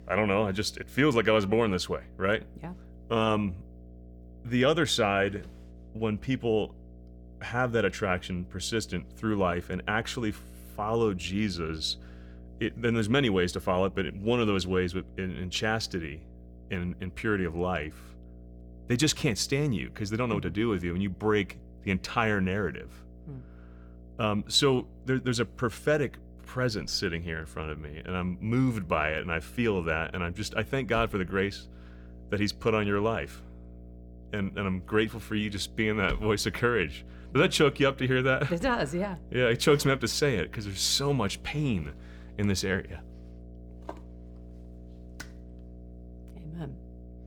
I don't know. I just, it feels like I was born this way, right? Yeah. Um, the other side, when people have that attraction persistent through life and actually follow Jesus, then there's many ways to follow it. But it, one of those ways with, in, in chastity and in, in purity of life, they just can't stand you because they don't know what to do with you. And you break the entire narrative. Um. So there, there's a prophetic presence sitting here in front of me, and I'm moved by it, and I feel that, and I'm just I thank God for the grace that He's put on your life, and and I'm grateful for you just being that voice of courage. Does that choke you up to hear that? It does. Yeah. Yeah, it chokes me up to say it because there's so much pain in this area. Amen.